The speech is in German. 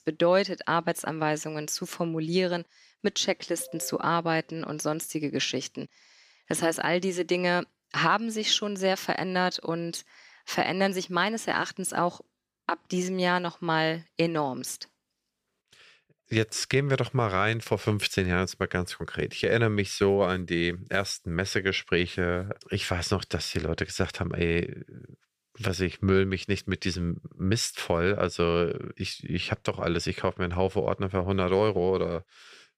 bedeutet, Arbeitsanweisungen zu formulieren, mit Checklisten zu arbeiten und sonstige Geschichten. Das heißt, all diese Dinge haben sich schon sehr verändert und verändern sich meines Erachtens auch ab diesem Jahr noch mal enormst. Jetzt gehen wir doch mal rein vor 15 Jahren mal ganz konkret. Ich erinnere mich so an die ersten Messegespräche. Ich weiß noch, dass die Leute gesagt haben: ey, was ich Müll mich nicht mit diesem Mist voll. Also ich ich habe doch alles. Ich kaufe mir einen Haufen Ordner für 100 Euro oder